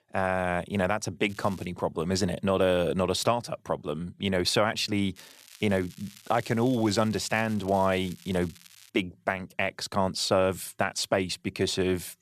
uh, you know that's a big company problem, isn't it? Not a not a startup problem. You know, so actually, you know, I can always understand why you know big bank X can't serve that space because of.